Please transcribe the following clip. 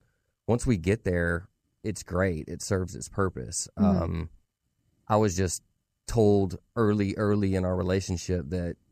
once we get there, it's great. It serves its purpose. Mm-hmm. Um, I was just. Told early, early in our relationship that